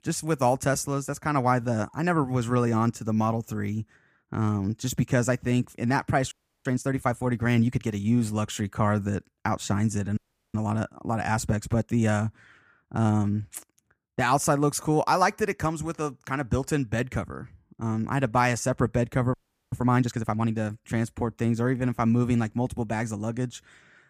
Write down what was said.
just with all Teslas that's kind of why the i never was really on to the model 3 um, just because I think in that price range, 35, 40 grand, you could get a used luxury car that outshines it in a lot of, a lot of aspects. But the, uh, um, the outside looks cool. I like that it comes with a kind of built in bed cover. Um, I had to buy a separate bed cover for mine just because if I'm wanting to transport things or even if I'm moving like multiple bags of luggage,